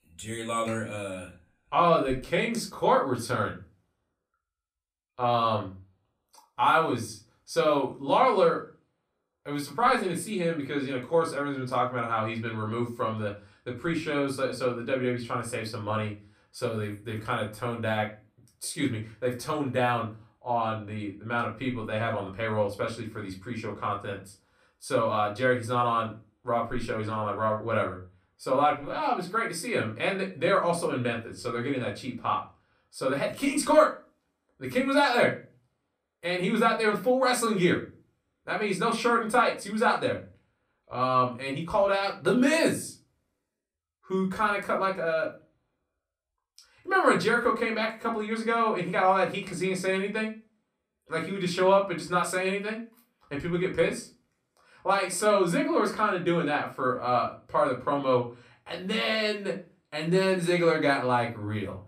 Jerry Lawler, uh, oh the king's court return um i was so Lawler, it was surprising to see him because you know of course everyone's been talking about how he's been removed from the the pre-shows so, so the wwe's trying to save some money so they've they've kind of toned back excuse me they've toned down on the, the amount of people they have on the payroll especially for these pre-show contents so uh jerry he's not on rob pre-show he's not on like Raw, whatever so a lot of people are like, oh, it was great to see him. And they're also in Memphis, so they're getting that cheap pop. So they had the King's Court. The king was out there. And he was out there in full wrestling gear. That means no shirt and tights. He was out there. Um, and he called out the Miz, who kind of cut like a. remember when Jericho came back a couple of years ago and he got all that heat because he didn't say anything? Like he would just show up and just not say anything? And people would get pissed? like, so, Ziggler was kind of doing that for, uh, part of the promo, and then, and then Ziggler got, like, real,